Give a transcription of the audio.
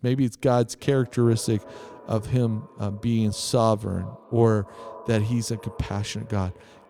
Maybe it's God's characteristic of him uh, being sovereign or that he's a compassionate God.